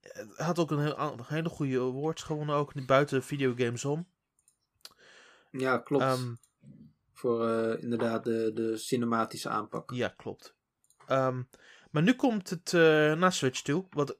Het um, had ook een, heel, een hele goede awards gewonnen, ook buiten de videogames om. Ja, klopt. Um, Voor uh, inderdaad de, de cinematische aanpak. Ja, klopt. Um, maar nu komt het uh, naar Switch toe. wat